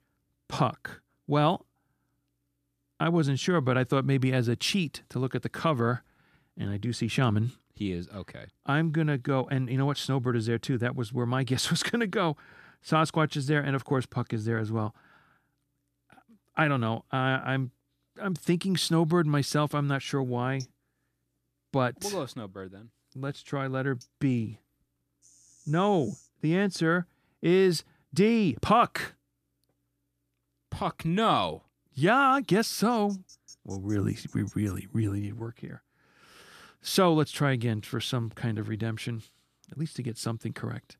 Puck. Well, I wasn't sure, but I thought maybe as a cheat to look at the cover, and I do see Shaman. He is, okay. I'm gonna go, and you know what? Snowbird is there too. That was where my guess was gonna go. Sasquatch is there, and of course Puck is there as well. I don't know. I, I'm I'm thinking Snowbird myself, I'm not sure why. But we'll go Snowbird then. Let's try letter B. No, the answer is D. Puck. Puck no. Yeah, I guess so. Well, really, we really, really need work here. So let's try again for some kind of redemption, at least to get something correct.